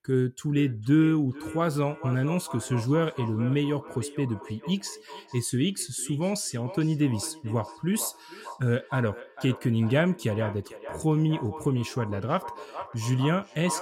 que tous les deux ou trois ans, on annonce que ce joueur est le meilleur prospect depuis X. Et ce X, souvent, c'est Anthony Davis, voire plus. Euh, alors, Kate Cunningham, qui a l'air d'être promis au premier choix de la draft. Julien,